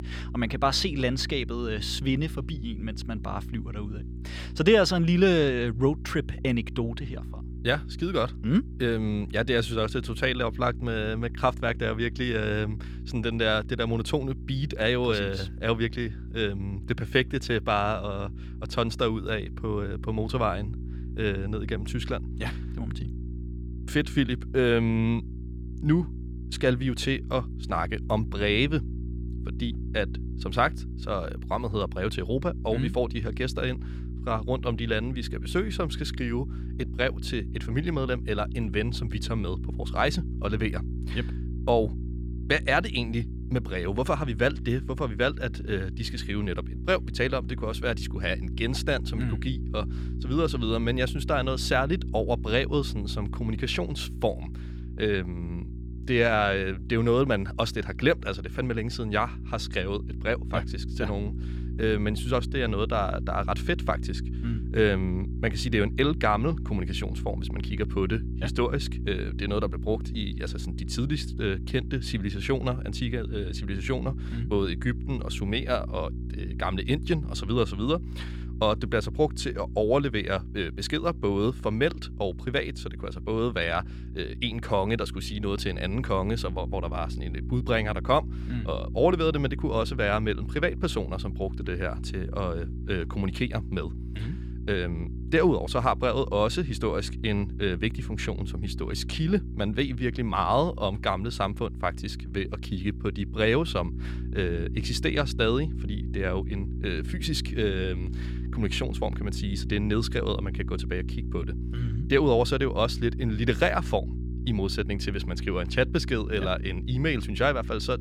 og man kan bare se landskabet øh, svinde forbi en, mens man bare flyver af. Så det er altså en lille roadtrip anekdote herfra. Ja, skidet godt. Mm? Øhm, ja, det jeg synes også det er totalt oplagt med med kraftværk der øh, den der det der monotone beat er jo, øh, er jo virkelig øh, det perfekte til bare at, at tonste ud af på øh, på motorvejen. Øh, ned igennem Tyskland. Ja, det må man sige. Fedt, Philip. Øhm, nu skal vi jo til at snakke om breve, fordi at som sagt, så programmet hedder Breve til Europa, og mm-hmm. vi får de her gæster ind fra rundt om de lande, vi skal besøge, som skal skrive et brev til et familiemedlem eller en ven, som vi tager med på vores rejse og leverer. Yep. Og hvad er det egentlig, med breve. Hvorfor har vi valgt det? Hvorfor har vi valgt, at øh, de skal skrive netop et brev? Vi taler om, det kunne også være, at de skulle have en genstand, som vi mm. kunne give, og så videre og så videre. Men jeg synes, der er noget særligt over brevet, sådan, som kommunikationsform. Øhm, det, er, øh, det er jo noget, man også lidt har glemt. Altså, det er fandme længe siden, jeg har skrevet et brev, faktisk, ja. til ja. nogen men jeg synes også det er noget der er, der er ret fedt faktisk mm. øhm, man kan sige det er jo en gammel kommunikationsform hvis man kigger på det ja. historisk øh, det er noget der blev brugt i altså sådan, de tidligst øh, kendte civilisationer antikke øh, civilisationer mm. både Ægypten og Sumer og øh, gamle Indien osv., så, videre, og så videre. Og det blev altså brugt til at overlevere øh, beskeder, både formelt og privat. Så det kunne altså både være øh, en konge, der skulle sige noget til en anden konge, så hvor, hvor der var sådan en budbringer, der kom, mm. og overlevede det, men det kunne også være mellem privatpersoner, som brugte det her til at øh, kommunikere med. Mm. Øhm, derudover så har brevet også historisk en øh, vigtig funktion som historisk kilde. Man ved virkelig meget om gamle samfund faktisk ved at kigge på de breve, som øh, eksisterer stadig, fordi det er jo en øh, fysisk... Øh, kommunikationsform, kan man sige, så det er nedskrevet, og man kan gå tilbage og kigge på det. Mm-hmm. Derudover så er det jo også lidt en litterær form, i modsætning til hvis man skriver en chatbesked, ja. eller en e-mail, synes jeg i hvert fald, så,